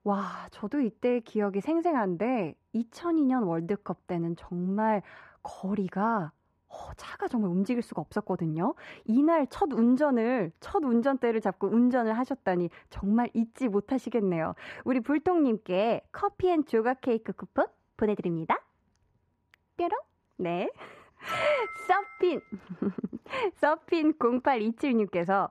와 저도 이때 기억이 생생한데 2002년 월드컵 때는 정말 거리가 어, 차가 정말 움직일 수가 없었거든요. 이날 첫 운전을 첫 운전대를 잡고 운전을 하셨다니 정말 잊지 못하시겠네요. 우리 불통님께 커피 앤 조각 케이크 쿠폰 보내드립니다. 뾰로? 네. 서핀, 서핀0827님께서